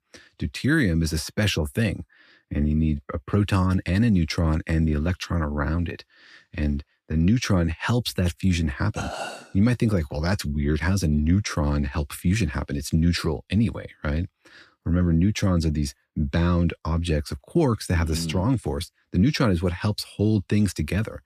Deuterium is a special thing. And you need a proton and a neutron and the electron around it. And the neutron helps that fusion happen. You might think like, well, that's weird. How's a neutron help fusion happen? It's neutral anyway, right? Remember, neutrons are these bound objects of quarks that have the mm. strong force. The neutron is what helps hold things together.